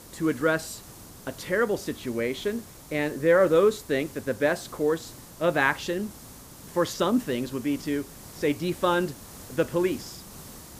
to address a terrible situation, and there are those think that the best course of action for some things would be to say defund the police.